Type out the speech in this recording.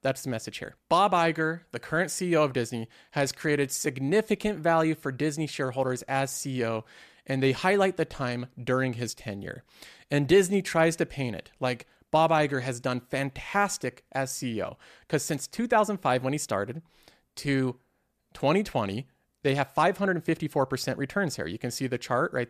That's the message here. Bob Iger, the current CEO of Disney, has created significant value for Disney shareholders as CEO, and they highlight the time during his tenure. And Disney tries to paint it like Bob Iger has done fantastic as CEO. Because since 2005, when he started, to 2020, they have 554% returns here. You can see the chart